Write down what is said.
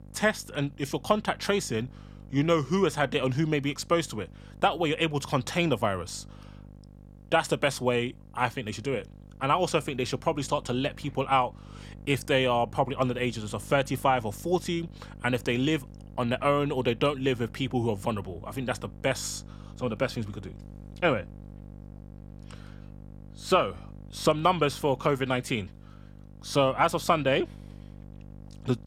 test and if you're contact tracing you know who has had it and who may be exposed to it that way you're able to contain the virus that's the best way I think they should do it And I also think they should probably start to let people out if they are probably under the ages of 35 or 40. And if they live on their own or they don't live with people who are vulnerable, I think that's the best, some of the best things we could do. Anyway, so some numbers for COVID 19. So as of Sunday, the